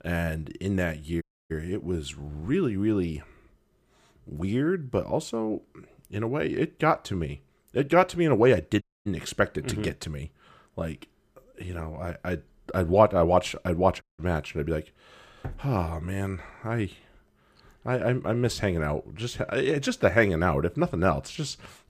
and in that year, it was really, really. Weird, but also, in a way, it got to me. It got to me in a way I didn't expect it to mm-hmm. get to me. Like, you know, I I I watch I watch I'd watch a match and I'd be like, "Oh man, I I I miss hanging out just just the hanging out. If nothing else, just